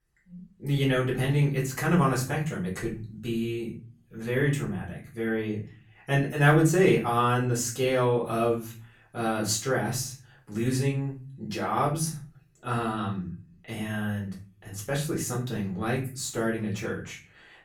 is, you know, depending. It's kind of on a spectrum. It could be very dramatic, very, and and I would say on the scale of uh, stress, losing jobs, um, and and especially something like starting a church